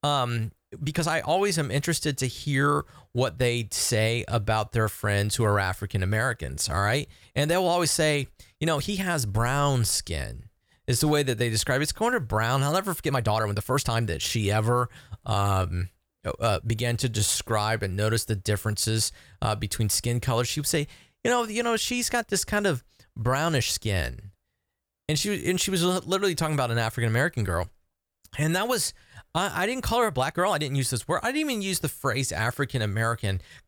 um, because i always am interested to hear what they say about their friends who are african americans all right and they will always say you know he has brown skin it's the way that they describe it. it's kind of brown i'll never forget my daughter when the first time that she ever um, uh, began to describe and notice the differences uh, between skin colors. She would say, "You know, you know, she's got this kind of brownish skin," and she was, and she was literally talking about an African American girl. And that was—I I didn't call her a black girl. I didn't use this word. I didn't even use the phrase African American